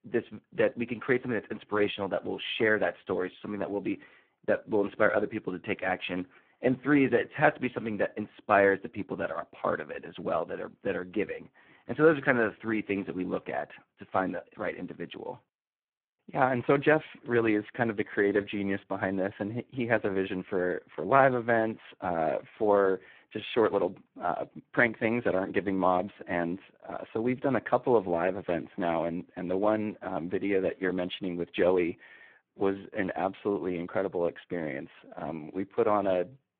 this that we can create something that's inspirational that will share that story, so something that will be that will inspire other people to take action. And three is that it has to be something that inspires the people that are a part of it as well that are that are giving. And so those are kind of the three things that we look at to find the right individual. Yeah, and so Jeff really is kind of the creative genius behind this, and he has a vision for for live events, uh, for just short little uh, prank things that aren't giving mobs. And uh, so we've done a couple of live events now, and and the one um, video that you're mentioning with Joey was an absolutely incredible experience. Um, we put on a